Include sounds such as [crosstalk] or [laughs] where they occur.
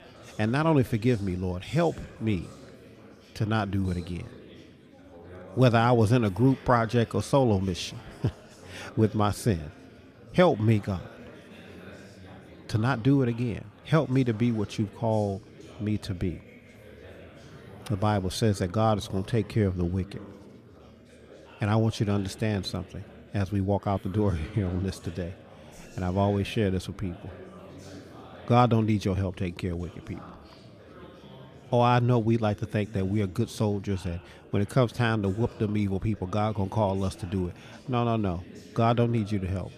And not only forgive me, Lord, help me to not do it again. Whether I was in a group project or solo mission [laughs] with my sin, help me, God, to not do it again. Help me to be what you've called me to be. The Bible says that God is going to take care of the wicked. And I want you to understand something as we walk out the door here on this today. And I've always shared this with people. God don't need your help taking care of wicked people. Oh, I know we like to think that we are good soldiers, and when it comes time to whoop them evil people, God gonna call us to do it. No, no, no. God don't need you to help.